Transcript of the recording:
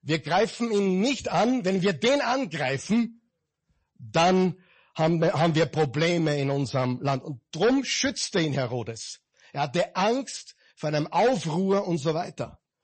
Wir greifen ihn nicht an. Wenn wir den angreifen, dann haben wir Probleme in unserem Land. Und darum schützte ihn Herodes. Er hatte Angst, von einem Aufruhr und so weiter.